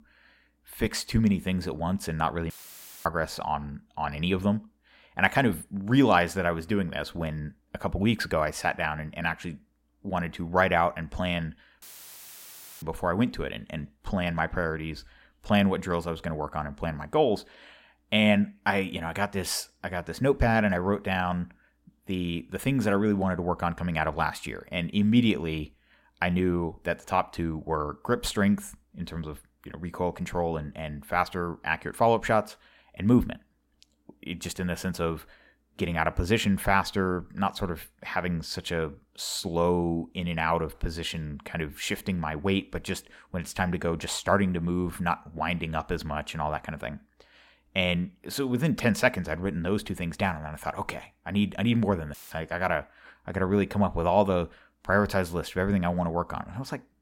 fix too many things at once and not really progress on on any of them and i kind of realized that i was doing this when a couple weeks ago i sat down and, and actually wanted to write out and plan before i went to it and, and plan my priorities plan what drills i was going to work on and plan my goals and i you know i got this i got this notepad and i wrote down the the things that i really wanted to work on coming out of last year and immediately i knew that the top two were grip strength in terms of you know recoil control and and faster accurate follow-up shots and movement it, just in the sense of getting out of position faster, not sort of having such a slow in and out of position kind of shifting my weight, but just when it's time to go, just starting to move, not winding up as much and all that kind of thing. And so within 10 seconds, I'd written those two things down. And then I thought, okay, I need, I need more than this. I, I gotta, I gotta really come up with all the prioritized list of everything I want to work on. And I was like,